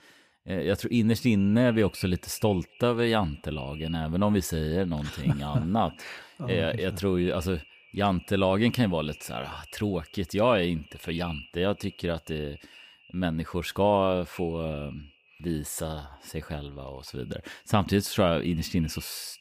eh, jag tror innerst inne är vi också lite stolta över jantelagen, mm. även om vi säger någonting annat. Eh, jag, jag tror ju, alltså, Jantelagen kan ju vara lite så här ah, tråkigt. Jag är inte för jante. Jag tycker att är, människor ska få visa sig själva och så vidare. Samtidigt tror jag att innerst inne så